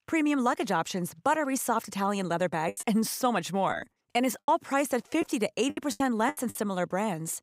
premium luggage options, buttery soft Italian leather bags, and so much more. And is all priced at 50 to 80% less than similar brands.